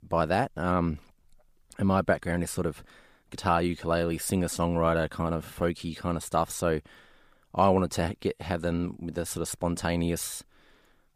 by that. Um, and my background is sort of guitar, ukulele, singer songwriter, kind of folky kind of stuff. So I wanted to get, have them with a the sort of spontaneous